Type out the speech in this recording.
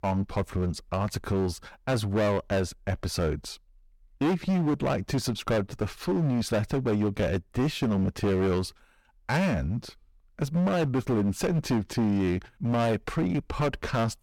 on Podfluence articles as well as episodes. If you would like to subscribe to the full newsletter, where you'll get additional materials, and as my little incentive to you, my pre podcast